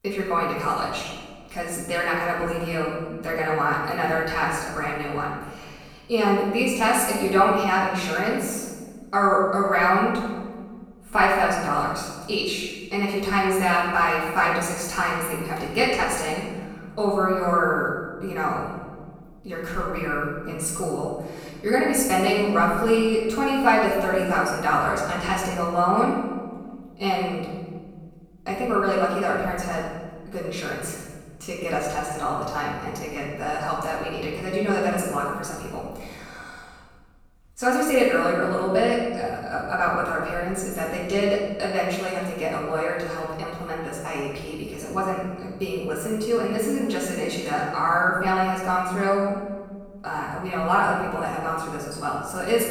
if you're going to college because they're not going to believe you they're going to want another test a brand new one and these tests if you don't have insurance are around $5,000 each. And if you times that by 5 to 6 times that you have to get testing over your, you know, your career in school, you're going to be spending roughly $25 to $30,000 on testing alone. And I think we're really lucky that our parents had good insurance to get us tested all the time and to get the help that we needed because I do know that that is a blocker for some people so as we stated earlier a little bit uh, about with our parents is that they did eventually have to get a lawyer to help implement this iep because it wasn't being listened to and this isn't just an issue that our family has gone through uh, we know a lot of other people that have gone through this as well so it is